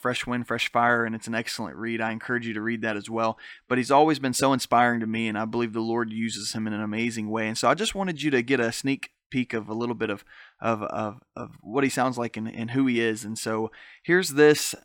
fresh wind fresh fire and it's an excellent read i encourage you to read that as well but he's always been so inspiring to me and i believe the lord uses him in an amazing way and so i just wanted you to get a sneak peak of a little bit of of of, of what he sounds like and, and who he is, and so here's this,